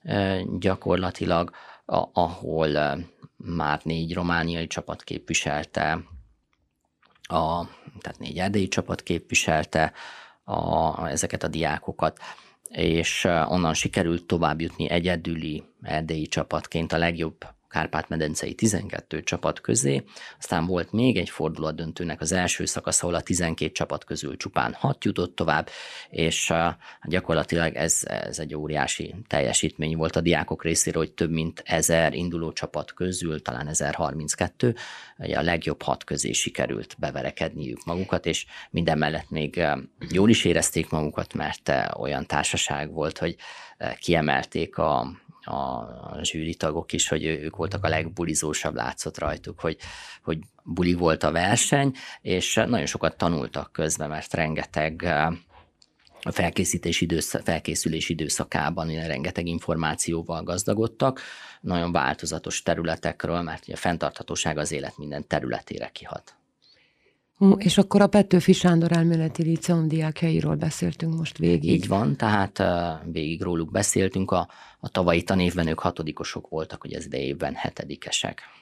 gyakorlatilag, ahol már négy romániai csapat képviselte a, tehát négy erdei csapat képviselte a, a, ezeket a diákokat, és onnan sikerült továbbjutni egyedüli erdei csapatként a legjobb. Kárpát-medencei 12 csapat közé, aztán volt még egy forduló döntőnek az első szakasz, ahol a 12 csapat közül csupán 6 jutott tovább, és gyakorlatilag ez, ez, egy óriási teljesítmény volt a diákok részéről, hogy több mint 1000 induló csapat közül, talán 1032, a legjobb 6 közé sikerült beverekedniük magukat, és minden még mm-hmm. jól is érezték magukat, mert olyan társaság volt, hogy kiemelték a, a zsűri tagok is, hogy ők voltak a legbulizósabb látszott rajtuk, hogy, hogy buli volt a verseny, és nagyon sokat tanultak közben, mert rengeteg a időszak, felkészülés időszakában ilyen rengeteg információval gazdagodtak, nagyon változatos területekről, mert a fenntarthatóság az élet minden területére kihat. És akkor a Petőfi Sándor elméleti liceum diákjairól beszéltünk most végig. Így van, tehát végig róluk beszéltünk. A, a tavalyi tanévben ők hatodikosok voltak, hogy ez de évben hetedikesek.